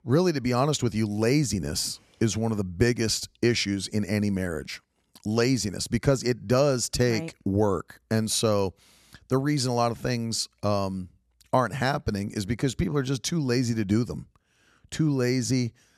really, to be honest with you, laziness is one of the biggest issues in any marriage. Laziness, because it does take right. work, and so the reason a lot of things um, aren't happening is because people are just too lazy to do them. Too lazy.